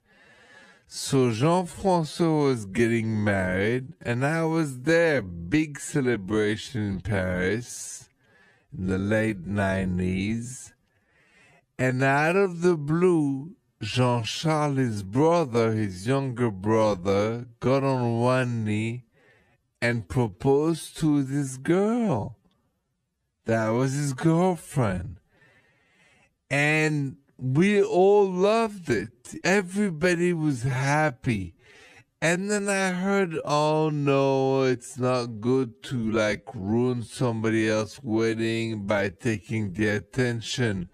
So Jean Francois was getting married, and I was there, big celebration in Paris in the late 90s. And out of the blue, Jean Charles, his brother, his younger brother, got on one knee and proposed to this girl. That was his girlfriend and we all loved it everybody was happy and then i heard oh no it's not good to like ruin somebody else's wedding by taking their attention